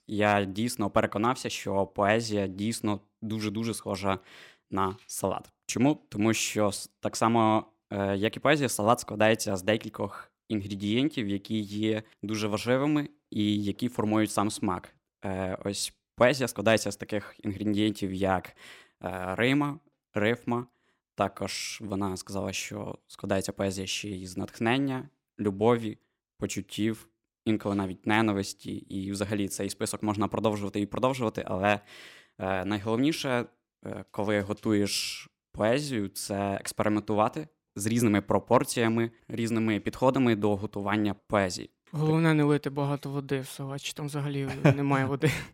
я дійсно переконався, що поезія дійсно дуже-дуже схожа на салат. Чому? Тому що так само е, як і поезія, салат складається з декількох. Інгредієнтів, які є дуже важливими і які формують сам смак. Ось поезія складається з таких інгредієнтів, як Рима, рифма. Також вона сказала, що складається поезія ще й з натхнення, любові, почуттів, інколи навіть ненависті. І, взагалі, цей список можна продовжувати і продовжувати. Але найголовніше, коли готуєш поезію, це експериментувати. З різними пропорціями, різними підходами до готування поезії. Головне, не лити багато води в собачь. Там взагалі немає води.